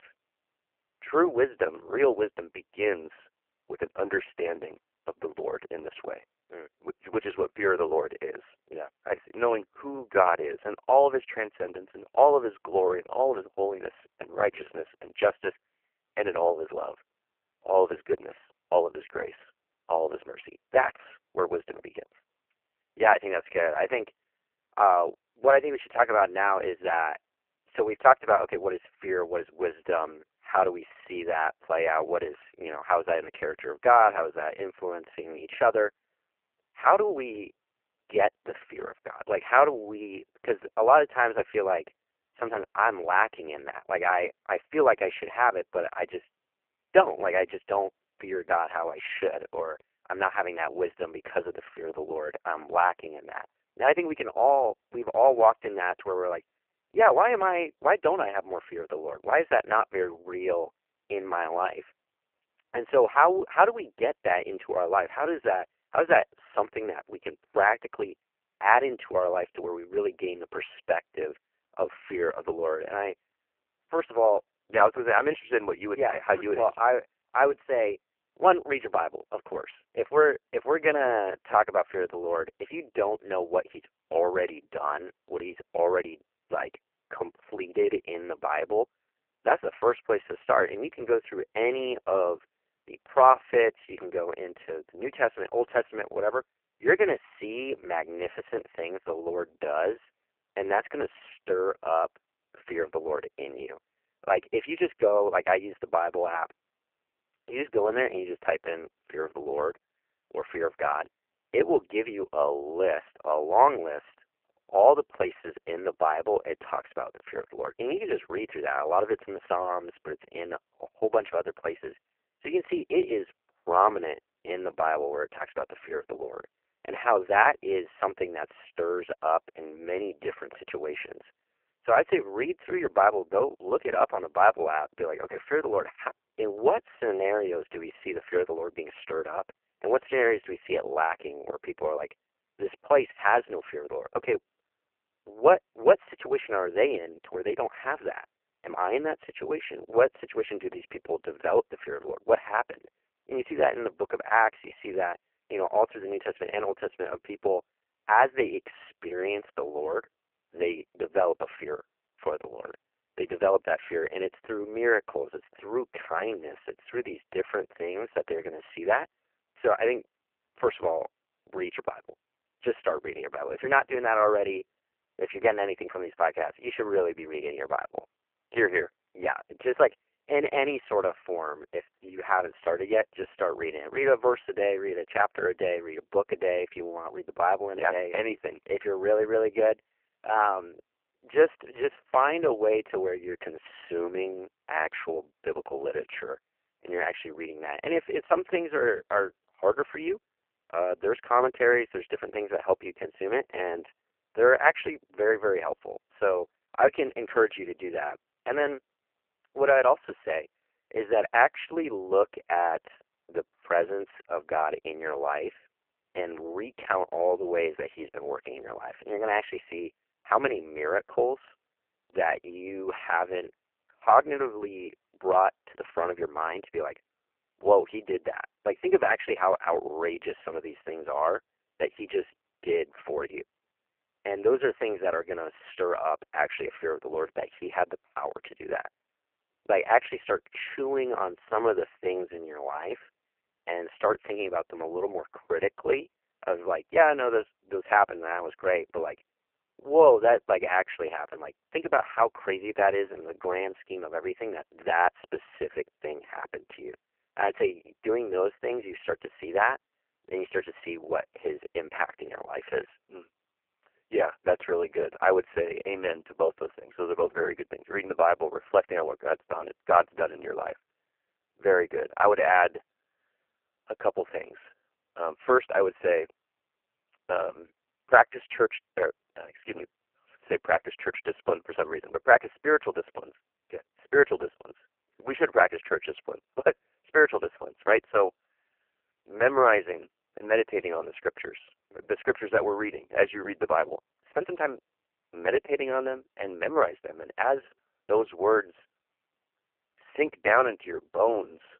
true wisdom, real wisdom begins with an understanding of the Lord in this way, mm. which is what fear of the Lord is. Yeah, right? it's knowing who God is and all of His transcendence and all of His glory and all of His holiness and righteousness mm. and justice and in all of His love, all of His goodness, all of His grace, all of His mercy. That's where wisdom begins. Yeah, I think that's good. I think. Uh, what I think we should talk about now is that so we've talked about okay what is fear what is wisdom how do we see that play out what is you know how is that in the character of God how is that influencing each other? how do we get the fear of God like how do we because a lot of times I feel like sometimes I'm lacking in that like I I feel like I should have it but I just don't like I just don't fear God how I should or I'm not having that wisdom because of the fear of the Lord I'm lacking in that. And I think we can all we've all walked in that to where we're like, yeah, why am I why don't I have more fear of the Lord? Why is that not very real in my life? And so how how do we get that into our life? How does that how is that something that we can practically add into our life to where we really gain the perspective of fear of the Lord? And I first of all Yeah, I was gonna say I'm interested in what you would yeah, say, how first you would answer. I I would say one, read your Bible, of course. If we're if we're gonna talk about fear of the Lord, if you don't know what he's already done, what he's already like completed in the Bible, that's the first place to start. And you can go through any of the prophets, you can go into the New Testament, Old Testament, whatever. You're gonna see magnificent things the Lord does, and that's gonna stir up fear of the Lord in you. Like if you just go, like I use the Bible app. You just go in there and you just type in fear of the Lord or fear of God. It will give you a list, a long list of all the places in the Bible it talks about the fear of the Lord. And you can just read through that. A lot of it's in the Psalms, but it's in a whole bunch of other places. So you can see it is prominent in the Bible where it talks about the fear of the Lord and how that is something that stirs up in many different situations. So I'd say read through your Bible, go look it up on the Bible app, be like, okay, fear of the Lord. Ha- in what scenarios do we see the fear of the lord being stirred up and what scenarios do we see it lacking where people are like this place has no fear of the lord okay what what situation are they in to where they don't have that am i in that situation what situation do these people develop the fear of the lord what happened and you see that in the book of acts you see that you know all through the new testament and old testament of people as they experience the lord they develop a fear for the lord they develop that fear, and it's through miracles, it's through kindness, it's through these different things that they're going to see that. So, I think, first of all, read your Bible. Just start reading your Bible. If you're not doing that already, if you're getting anything from these podcasts, you should really be reading your Bible. Here, here, yeah. Just like in any sort of form, if you haven't started yet, just start reading it. Read a verse a day. Read a chapter a day. Read a book a day, if you want. Read the Bible in yeah, a day. Anything. If, if you're really, really good. Um, just, just find a way to where you're consuming actual biblical literature, and you're actually reading that. And if, if some things are are harder for you, uh, there's commentaries, there's different things that help you consume it, and they're actually very, very helpful. So I can encourage you to do that. And then, what I'd also say is that actually look at the presence of God in your life, and recount all the ways that He's been working in your life, and you're gonna actually see. How many miracles that you haven't cognitively brought to the front of your mind to be like, whoa, he did that. Like think of actually how outrageous some of these things are that he just did for you. And those are things that are gonna stir up actually a fear of the Lord that he had the power to do that. Like actually start chewing on some of the things in your life and start thinking about them a little more critically, of like, yeah, no, those those happened and that was great. But like Whoa, that like actually happened. Like, think about how crazy that is in the grand scheme of everything that that specific thing happened to you. And I'd say doing those things, you start to see that, and you start to see what his impact in your life is. Mm. Yeah, that's really good. I would say amen to both those things. Those are both very good things. Reading the Bible, reflecting on what God's done, God's done in your life. Very good. I would add a couple things. Um, first, I would say um, practice church or. Er, uh, excuse me say practice church discipline for some reason but practice spiritual disciplines yeah okay. spiritual disciplines we should practice church discipline but spiritual disciplines right so memorizing and meditating on the scriptures the scriptures that we're reading as you read the Bible spend some time meditating on them and memorize them and as those words sink down into your bones